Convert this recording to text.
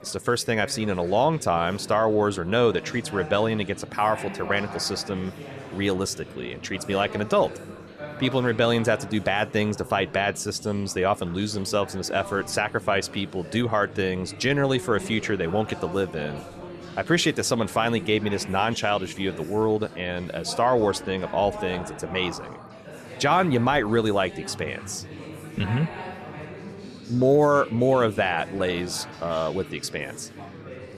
it's the first thing i've seen in a long time star wars or no that treats rebellion against a powerful tyrannical system realistically and treats me like an adult people in rebellions have to do bad things to fight bad systems they often lose themselves in this effort sacrifice people do hard things generally for a future they won't get to live in I appreciate that someone finally gave me this non-childish view of the world, and a Star Wars thing of all things—it's amazing. John, you might really like The Expanse. Mm-hmm. More, more of that lays uh, with The Expanse.